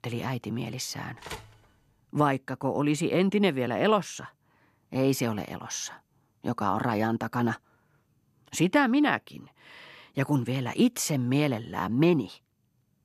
äiti mielissään. Vaikkako olisi entinen vielä elossa? Ei se ole elossa, joka on rajan takana. Sitä minäkin. Ja kun vielä itse mielellään meni.